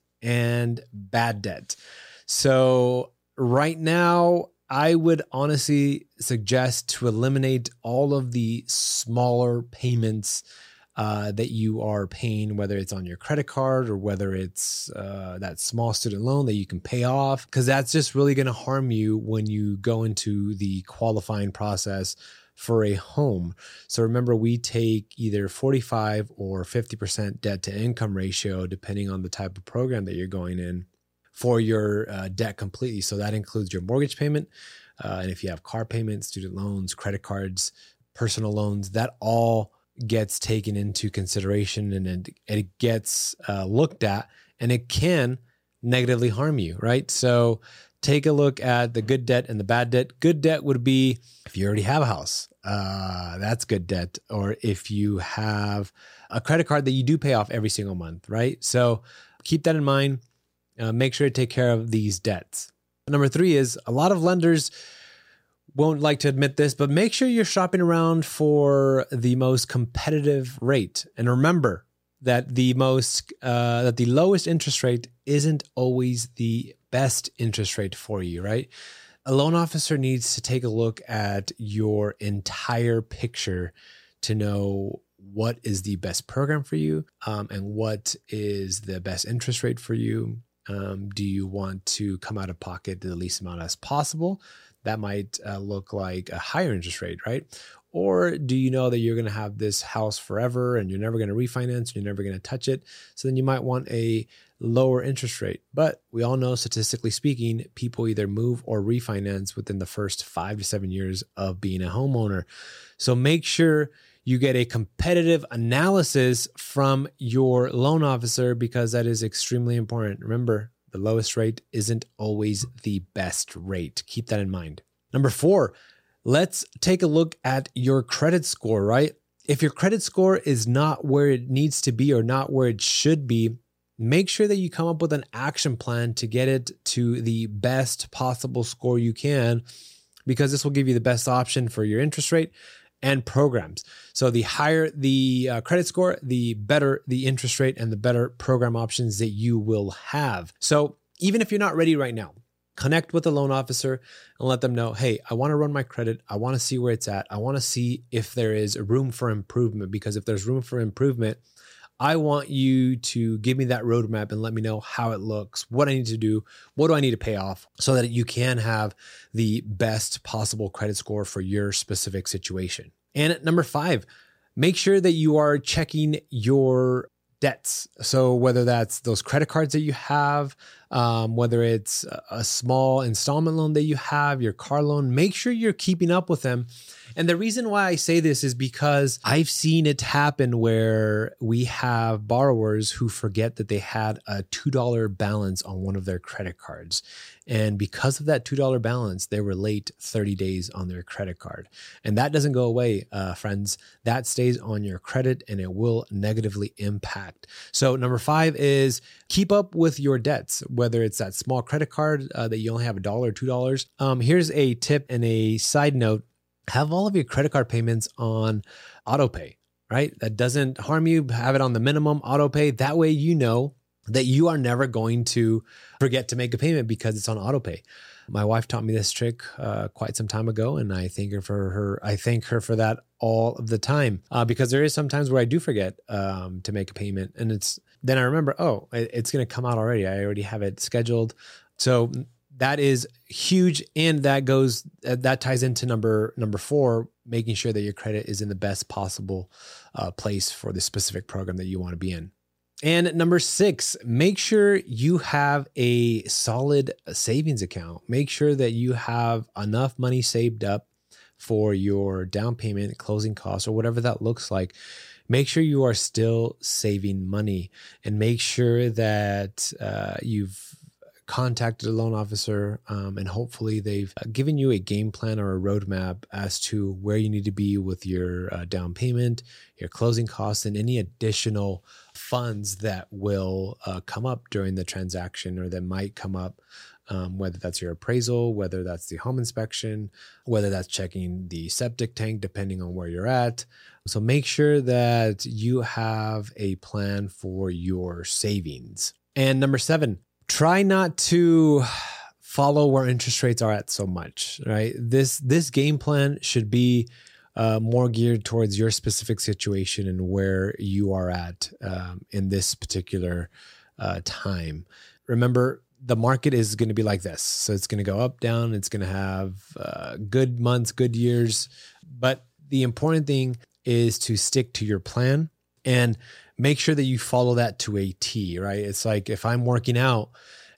and bad debt. So, right now, I would honestly suggest to eliminate all of the smaller payments uh, that you are paying, whether it's on your credit card or whether it's uh, that small student loan that you can pay off, because that's just really gonna harm you when you go into the qualifying process for a home so remember we take either 45 or 50 percent debt to income ratio depending on the type of program that you're going in for your uh, debt completely so that includes your mortgage payment uh, and if you have car payments student loans credit cards personal loans that all gets taken into consideration and, and it gets uh, looked at and it can negatively harm you right so take a look at the good debt and the bad debt good debt would be if you already have a house uh that's good debt or if you have a credit card that you do pay off every single month right so keep that in mind uh, make sure to take care of these debts number three is a lot of lenders won't like to admit this but make sure you're shopping around for the most competitive rate and remember that the most uh that the lowest interest rate isn't always the best interest rate for you right a loan officer needs to take a look at your entire picture to know what is the best program for you um, and what is the best interest rate for you um, do you want to come out of pocket the least amount as possible that might uh, look like a higher interest rate right or do you know that you're gonna have this house forever and you're never gonna refinance and you're never gonna to touch it? So then you might want a lower interest rate. But we all know, statistically speaking, people either move or refinance within the first five to seven years of being a homeowner. So make sure you get a competitive analysis from your loan officer because that is extremely important. Remember, the lowest rate isn't always the best rate. Keep that in mind. Number four. Let's take a look at your credit score, right? If your credit score is not where it needs to be or not where it should be, make sure that you come up with an action plan to get it to the best possible score you can because this will give you the best option for your interest rate and programs. So, the higher the credit score, the better the interest rate and the better program options that you will have. So, even if you're not ready right now, Connect with a loan officer and let them know hey, I want to run my credit. I want to see where it's at. I want to see if there is room for improvement. Because if there's room for improvement, I want you to give me that roadmap and let me know how it looks, what I need to do, what do I need to pay off so that you can have the best possible credit score for your specific situation. And at number five, make sure that you are checking your. Debts. So, whether that's those credit cards that you have, um, whether it's a small installment loan that you have, your car loan, make sure you're keeping up with them. And the reason why I say this is because I've seen it happen where we have borrowers who forget that they had a $2 balance on one of their credit cards. And because of that $2 balance, they were late 30 days on their credit card. And that doesn't go away, uh, friends. That stays on your credit and it will negatively impact. So, number five is keep up with your debts, whether it's that small credit card uh, that you only have a dollar or two dollars. Um, here's a tip and a side note have all of your credit card payments on autopay, right? That doesn't harm you. Have it on the minimum autopay. That way you know. That you are never going to forget to make a payment because it's on autopay. My wife taught me this trick uh, quite some time ago, and I thank her for her. I thank her for that all of the time uh, because there is sometimes where I do forget um, to make a payment, and it's then I remember, oh, it, it's going to come out already. I already have it scheduled, so that is huge. And that goes uh, that ties into number number four, making sure that your credit is in the best possible uh, place for the specific program that you want to be in. And number six, make sure you have a solid savings account. Make sure that you have enough money saved up for your down payment, closing costs, or whatever that looks like. Make sure you are still saving money and make sure that uh, you've contacted a loan officer um, and hopefully they've given you a game plan or a roadmap as to where you need to be with your uh, down payment, your closing costs, and any additional funds that will uh, come up during the transaction or that might come up um, whether that's your appraisal whether that's the home inspection whether that's checking the septic tank depending on where you're at so make sure that you have a plan for your savings and number seven try not to follow where interest rates are at so much right this this game plan should be uh, more geared towards your specific situation and where you are at um, in this particular uh, time. Remember, the market is going to be like this. So it's going to go up, down. It's going to have uh, good months, good years. But the important thing is to stick to your plan and make sure that you follow that to a T, right? It's like if I'm working out